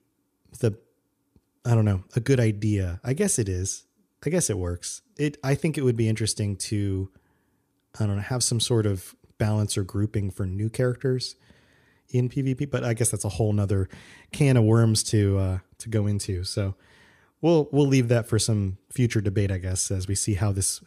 the i don't know a good idea i guess it is i guess it works it i think it would be interesting to i don't know have some sort of Balance or grouping for new characters in PvP, but I guess that's a whole nother can of worms to uh, to go into. So we'll we'll leave that for some future debate, I guess, as we see how this